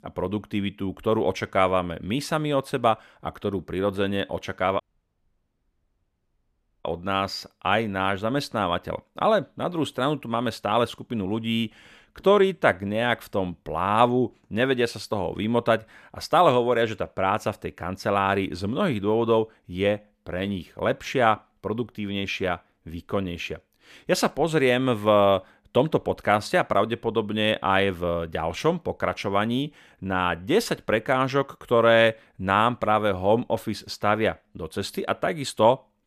a produktivitu, ktorú očakávame my sami od seba a ktorú prirodzene očakáva od nás aj náš zamestnávateľ. Ale na druhú stranu tu máme stále skupinu ľudí, ktorí tak nejak v tom plávu, nevedia sa z toho vymotať a stále hovoria, že tá práca v tej kancelárii z mnohých dôvodov je pre nich lepšia, produktívnejšia, výkonnejšia. Ja sa pozriem v tomto podcaste a pravdepodobne aj v ďalšom pokračovaní na 10 prekážok, ktoré nám práve Home Office stavia do cesty a takisto...